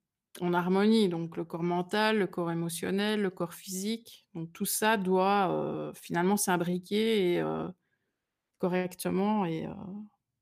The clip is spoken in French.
en harmonie. Donc le corps mental, le corps émotionnel, le corps physique. Donc tout ça doit euh, finalement s'imbriquer et, euh, correctement. Et